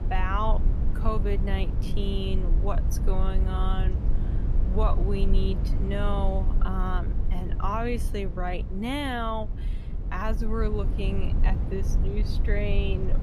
COVID-19, what's going on, what we need to know. Um, and obviously right now, as we're looking at this new strain,